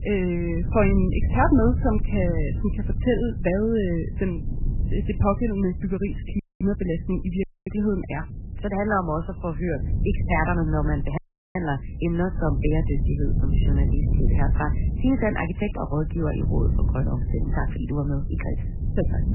for en ekspert med, som kan, som kan fortælle, hvad øh, den det pågældende byggeris klimabelastning i virkeligheden er. Så det handler om også at få hørt eksperterne, når man behandler emner som bæredygtighed, som journalist lød det her fra. Signe Sand, arkitekt og rådgiver i Rådet for Grøn Omstilling. Tak, fordi du var med i Græs. Selv tak.